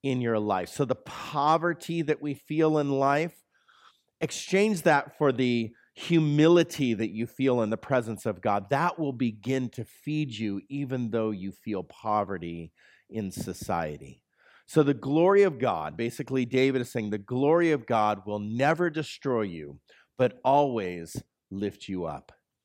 in your life. So, the poverty that we feel in life, exchange that for the humility that you feel in the presence of God. That will begin to feed you, even though you feel poverty in society. So, the glory of God basically, David is saying, the glory of God will never destroy you, but always lift you up.